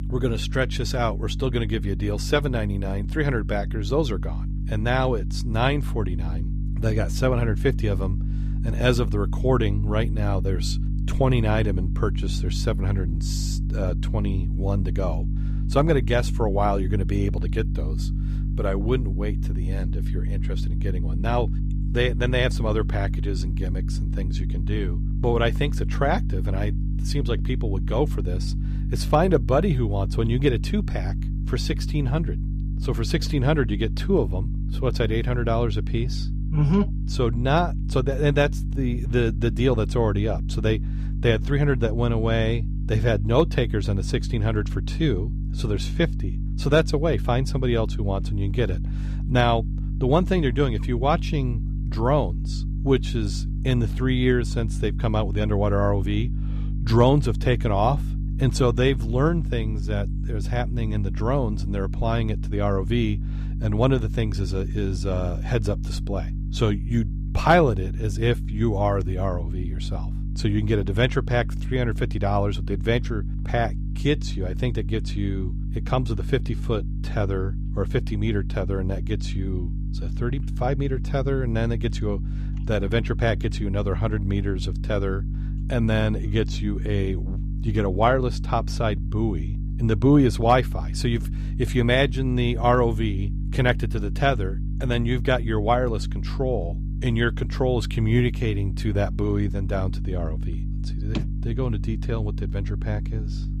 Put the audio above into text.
we're going to stretch this out. We're still going to give you a deal: seven ninety-nine. Three hundred backers. Those are gone. And now it's nine forty-nine. They got seven hundred fifty of them." and as of the recording right now there's 29 item in purchase there's 721 to go so i'm going to guess for a while you're going to be able to get those but i wouldn't wait to the end if you're interested in getting one now they, then they have some other packages and gimmicks and things you can do but what i think is attractive and i it seems like people would go for this is find a buddy who wants one you get a two pack for 1600 so for 1600 you get two of them so what's at $800 a piece Mm-hmm. So, not so that, and that's the, the, the deal that's already up. So, they, they had 300 that went away. They've had no takers on the 1600 for two. So, there's 50. So, that's a way. Find somebody else who wants and you can get it. Now, the one thing they're doing, if you're watching drones, which is in the three years since they've come out with the underwater ROV, drones have taken off. And so, they've learned things that is happening in the drones and they're applying it to the ROV. And one of the things is a, is a heads up display. So you'd pilot it as if you are the ROV yourself. So you can get an adventure pack three hundred fifty dollars. What the adventure pack gets you, I think that gets you it comes with a fifty foot tether or a fifty meter tether and that gets you it's a thirty five meter tether and then it gets you a, that adventure pack gets you another hundred meters of tether and then it gets you a you get a wireless topside buoy and the buoy is Wi-Fi. So you've if you imagine the ROV connected to the tether and then you've got your wireless control, and your control is communicating to that buoy, then down to the ROV. Let's see, do they, do they go into detail what the Adventure Pack is?